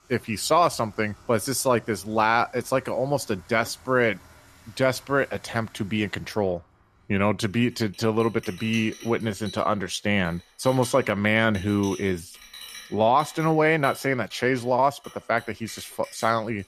if he saw something, but it's just like this la it's like a, almost a desperate, desperate attempt to be in control. You know, to be to, to a little bit to be witness and to understand. It's almost like a man who is lost in a way, not saying that Che's lost, but the fact that he's just fu- silently